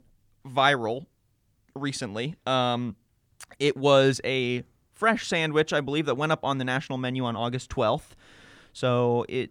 viral recently. Um, it was a Fresh sandwich, I believe, that went up on the national menu on August 12th. So it